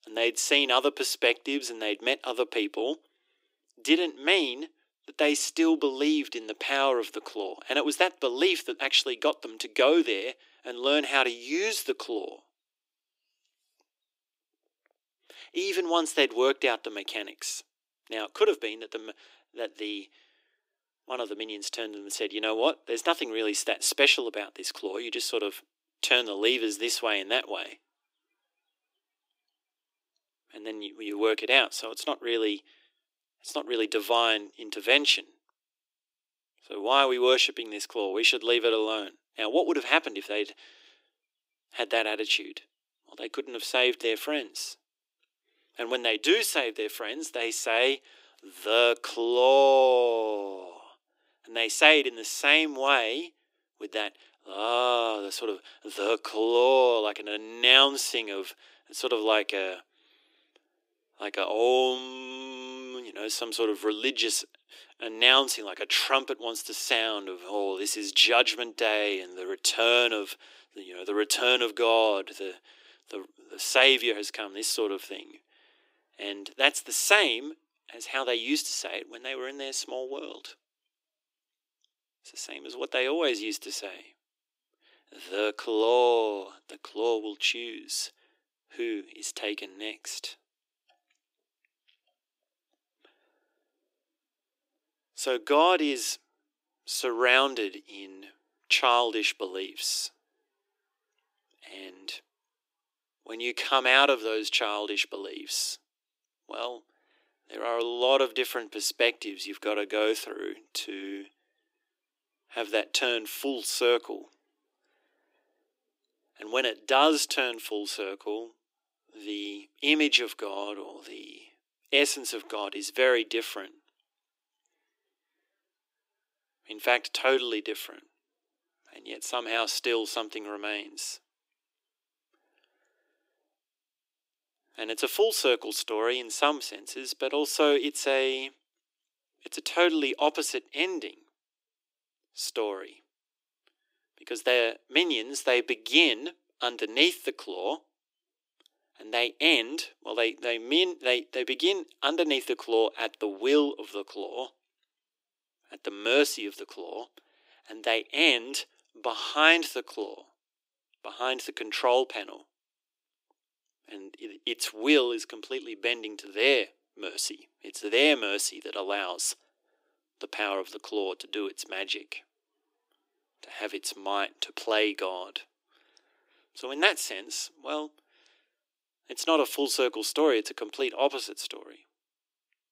and they'd seen other perspectives and they'd met other people didn't mean that they still believed in the power of the claw and it was that belief that actually got them to go there and learn how to use the claw even once they'd worked out the mechanics now it could have been that the that the one of the minions turned to them and said, You know what? There's nothing really that special about this claw. You just sort of turn the levers this way and that way. And then you work it out. So it's not really it's not really divine intervention. So why are we worshipping this claw? We should leave it alone. Now, what would have happened if they'd had that attitude? Well, they couldn't have saved their friends. And when they do save their friends, they say, The claw. And they say it in the same way, with that ah, oh, the sort of the claw, like an announcing of, sort of like a like a oh, you know, some sort of religious announcing, like a trumpet wants to sound of oh, this is judgment day and the return of, you know, the return of God, the, the the savior has come, this sort of thing, and that's the same as how they used to say it when they were in their small world it's the same as what they always used to say the claw the claw will choose who is taken next so god is surrounded in childish beliefs and when you come out of those childish beliefs well there are a lot of different perspectives you've got to go through to have that turn full circle and when it does turn full circle the image of god or the essence of god is very different in fact totally different and yet somehow still something remains and it's a full circle story in some senses but also it's a it's a totally opposite ending story because they're minions, they begin underneath the claw and they end well they they, min, they they begin underneath the claw at the will of the claw, at the mercy of the claw and they end behind the claw, behind the control panel. and it, its will is completely bending to their mercy. It's their mercy that allows the power of the claw to do its magic. Have its might to play God. So, in that sense, well, it's not a full circle story, it's a complete opposite story.